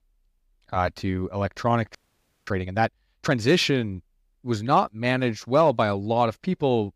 uh to electronic trading and that transition was not managed well by a lot of people